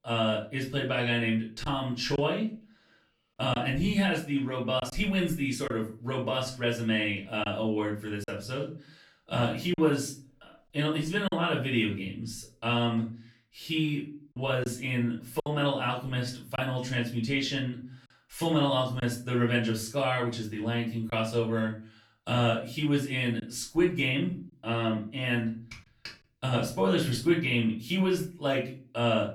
uh, is played by a guy named tom choi uh, and he has the robust he wins the sort of robust resume uh, award for this episode uh, he was you know he's been in a lot of video games um, he was in full metal alchemist final transmutation full metal alchemist the revenge of scar which is the lion king crossover uh, he was in squid game um, and uh, spoilers for squid game he was like